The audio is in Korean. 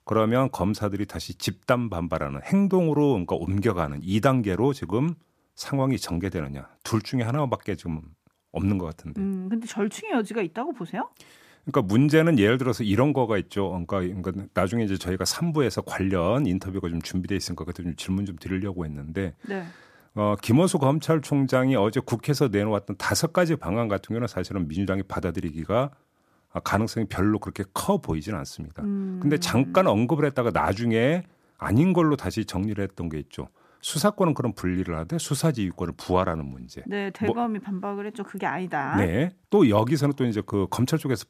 그러면 검사들이 다시 집단 반발하는 행동으로, 그니까 옮겨가는 이 단계로 지금 상황이 전개되느냐, 둘 중에 하나밖에 지금 없는 것 같은데. 음, 근데 절충의 여지가 있다고 보세요? 그러니까 문제는 예를 들어서 이런 거가 있죠. 그러니까, 그러니까 나중에 이제 저희가 3부에서 관련 인터뷰가 좀 준비돼 있으니까 그 질문 좀 드리려고 했는데, 네. 어 김어수 검찰총장이 어제 국회에서 내놓았던 다섯 가지 방안 같은 경우는 사실은 민주당이 받아들이기가 가능성이 별로 그렇게 커 보이지는 않습니다. 그런데 음. 잠깐 언급을 했다가 나중에 아닌 걸로 다시 정리를 했던 게 있죠. 수사권은 그런 분리를 하되 수사지휘권을 부활하는 문제. 네, 대검이 뭐. 반박을 했죠. 그게 아니다. 네, 또 여기서는 또 이제 그 검찰 쪽에서